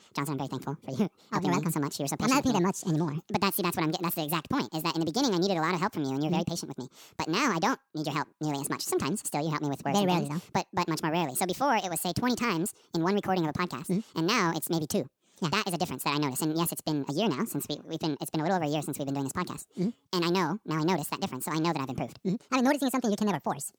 Johnson, I'm very thankful for you oh, helping you're welcome. me so much. You were so patient. I'm not helping you that much anymore. But that's see, that's what I'm getting. That's the exact point: is that in the beginning, I needed a lot of help from you, and you were mm. very patient with me. But now, I don't need your help. Nearly as much. Sometimes, still, you help me with words very and rarely, things, though. But, but much more rarely. So, before it was say twenty times in one recording of a podcast, mm-hmm. and now it's maybe two. Yeah, that is a difference that I notice. And yes, it's been a year now since we we've been. It's been a little over a year since we've been doing this podcast. Mm-hmm. And I know now I notice that difference. So I know that I've improved. Mm-hmm. I mean, noticing is something you can never force.